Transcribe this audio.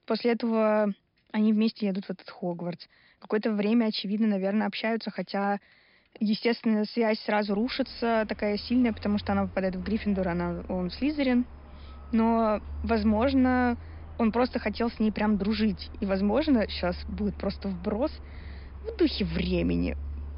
после этого они вместе едут в этот Хогвартс. Какое-то время, очевидно, наверное, общаются, хотя естественно, связь сразу рушится, такая сильная, потому что она попадает в Гриффиндор, она, он в Слизерин. Но, возможно, он просто хотел с ней прям дружить. И, возможно, сейчас будет просто вброс в духе времени.